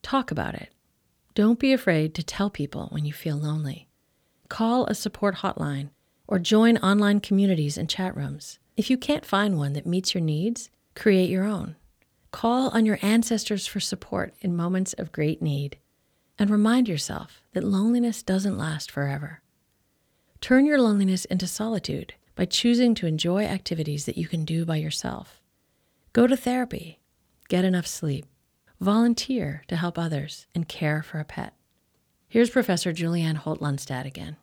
Talk about it. Don't be afraid to tell people when you feel lonely. Call a support hotline or join online communities and chat rooms. If you can't find one that meets your needs, create your own. Call on your ancestors for support in moments of great need. And remind yourself that loneliness doesn't last forever. Turn your loneliness into solitude by choosing to enjoy activities that you can do by yourself. Go to therapy, get enough sleep, volunteer to help others, and care for a pet. Here's Professor Julianne Holt Lundstadt again.